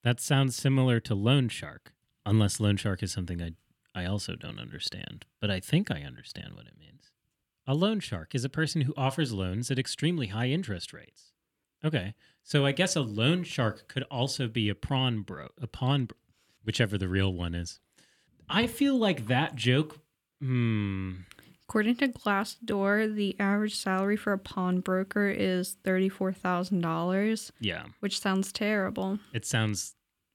That sounds similar to loan shark, unless loan shark is something I I also don't understand, but I think I understand what it means. A loan shark is a person who offers loans at extremely high interest rates. Okay. So I guess a loan shark could also be a prawn bro, a pawn bro, whichever the real one is. I feel like that joke. Hmm. According to Glassdoor, the average salary for a pawnbroker is thirty four thousand dollars. Yeah, which sounds terrible. It sounds